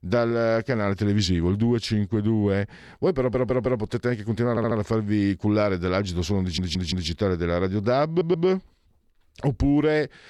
dal canale televisivo il 252. Voi, però, potete anche continuare a farvi cullare dell'agito suono digitale della Radio DAB. Oppure